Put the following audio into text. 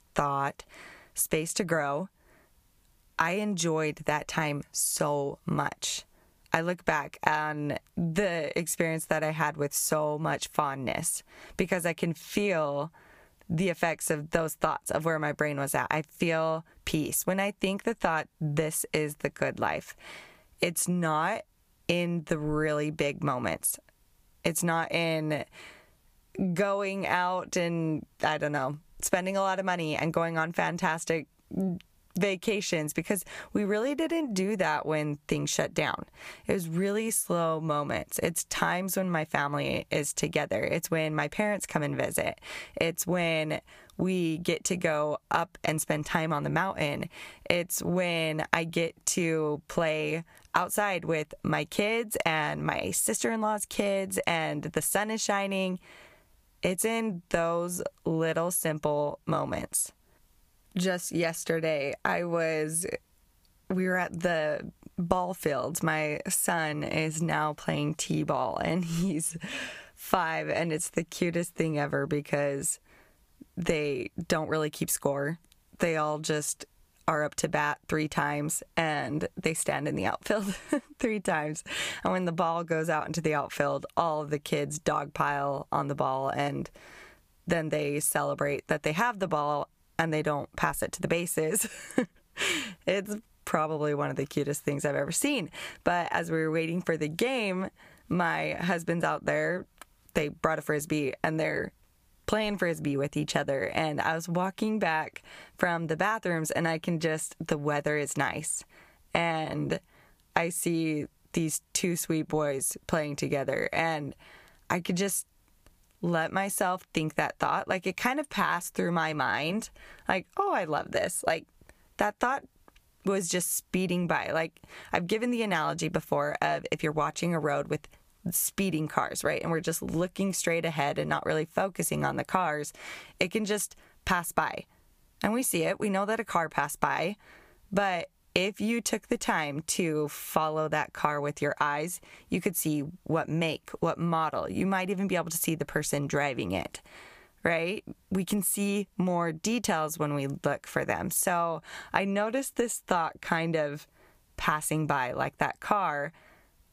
thought space to grow, I enjoyed that time so much. I look back on the experience that I had with so much fondness because I can feel the effects of those thoughts of where my brain was at. I feel peace. When I think the thought, this is the good life, it's not in the really big moments. It's not in going out and, I don't know, spending a lot of money and going on fantastic. Vacations because we really didn't do that when things shut down. It was really slow moments. It's times when my family is together. It's when my parents come and visit. It's when we get to go up and spend time on the mountain. It's when I get to play outside with my kids and my sister in law's kids, and the sun is shining. It's in those little simple moments just yesterday i was we were at the ball fields my son is now playing tee ball and he's 5 and it's the cutest thing ever because they don't really keep score they all just are up to bat 3 times and they stand in the outfield 3 times and when the ball goes out into the outfield all of the kids dog pile on the ball and then they celebrate that they have the ball And they don't pass it to the bases. It's probably one of the cutest things I've ever seen. But as we were waiting for the game, my husband's out there. They brought a frisbee and they're playing frisbee with each other. And I was walking back from the bathrooms and I can just, the weather is nice. And I see these two sweet boys playing together. And I could just let myself think that thought. Like it kind of passed through my mind. Like, oh, I love this. Like, that thought was just speeding by. Like, I've given the analogy before of if you're watching a road with speeding cars, right? And we're just looking straight ahead and not really focusing on the cars, it can just pass by. And we see it. We know that a car passed by. But if you took the time to follow that car with your eyes, you could see what make, what model. You might even be able to see the person driving it, right? We can see more details when we look for them. So I noticed this thought kind of passing by, like that car.